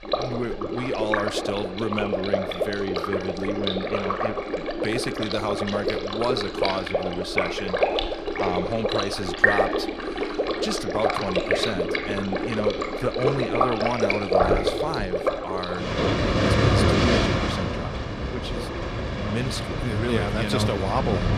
We all are still remembering very vividly when you know it basically the housing market was a cause of the recession. Um, home prices dropped just about twenty percent, and you know the only other one out of the last five are it, it was two a two percent drop, which is minuscule. yeah, really, yeah that's you know? just a wobble.